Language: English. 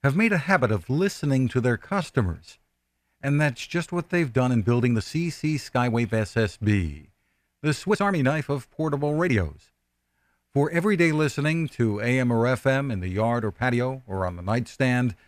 have made a habit of listening to their customers, and that's just what they've done in building the CC SkyWave SSB. The Swiss Army knife of portable radios. For everyday listening to AM or FM in the yard or patio or on the nightstand